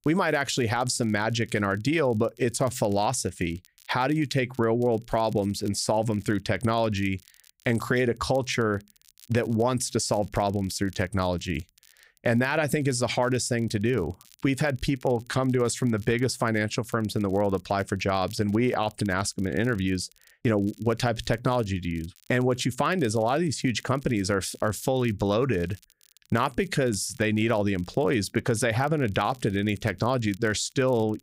We might actually have some magic in our deal, but it's our philosophy. How do you take real world problems and solve them through technology and create a culture that wants to solve problems through technology? And that I think is the hardest thing to do we've had people come to us from the biggest financial firms in the world apply for jobs and we often ask them in interviews you know what type of technology do you use and what you find is a lot of these huge companies are are fully bloated not because they need all the employees because they haven't adopted any technology they're still